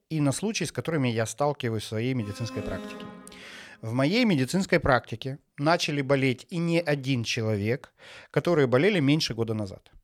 и на случаи, с которыми я сталкиваюсь в своей медицинской практике. В моей медицинской практике начали болеть и не один человек, которые болели меньше года назад.